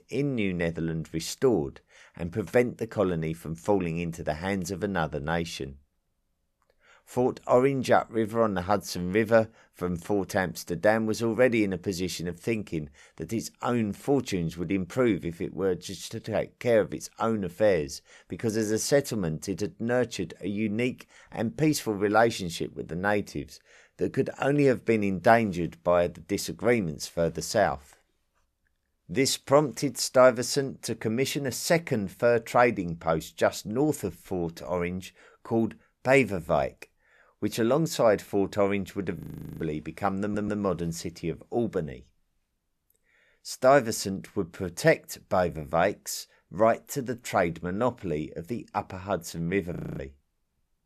in new netherland restored and prevent the colony from falling into the hands of another nation fort orange river on the hudson river from fort amsterdam was already in a position of thinking that its own fortunes would improve if it were just to take care of its own affairs because as a settlement it had nurtured a unique and peaceful relationship with the natives that could only have been endangered by the disagreements further south. This prompted Stuyvesant to commission a second fur trading post just north of Fort Orange called Beverwijk, which alongside Fort Orange would eventually become the modern city of Albany. Stuyvesant would protect Beverwijk's right to the trade monopoly of the upper Hudson River Valley.